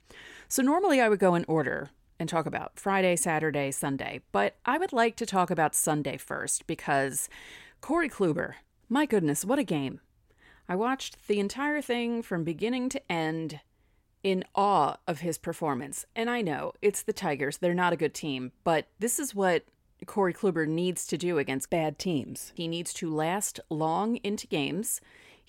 So normally I would go in order and talk about Friday, Saturday, Sunday, but I would like to talk about Sunday first because Corey Kluber. My goodness, what a game. I watched the entire thing from beginning to end in awe of his performance. And I know it's the Tigers, they're not a good team, but this is what Corey Kluber needs to do against bad teams. He needs to last long into games.